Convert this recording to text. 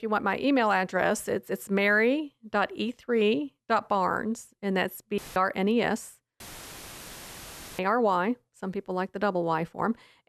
you want my email address. It's it's mary.e3.barnes, and that's B R N E S, A R Y. Some people like the double Y form.